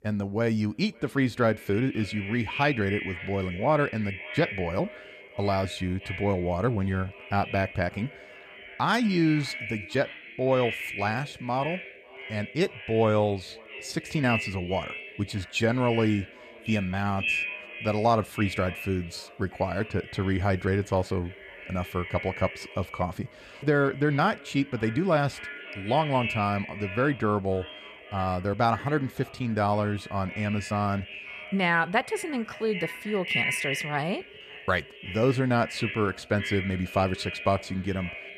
And the way you eat the freeze dried food is you rehydrate it with boiling water. And the Jet Boil allows you to boil water when you're out backpacking. I use the Jet Boil Flash model, and it boils 16 ounces of water, which is generally the amount. That a lot of freeze dried foods require to, to rehydrate. It's also enough for a couple of cups of coffee. They're they're not cheap, but they do last long, long time. They're very durable. Uh, they're about one hundred and fifteen dollars on Amazon. Now that doesn't include the fuel canisters, right? Right. Those are not super expensive. Maybe five or six bucks. You can get them